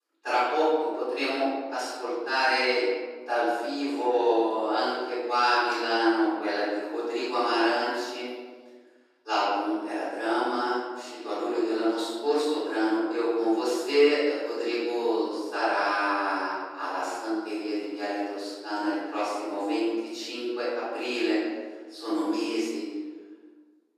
tra poco potremo ascoltare dal vivo anche qua a Milano, quella di Rodrigo Amaranchi O álbum era drama, uscito a luglio dell'anno scorso, brano Eu Com Você, Rodrigo Sará, à Santeria de Viale Toscana, il próximo 25 de abril. São meses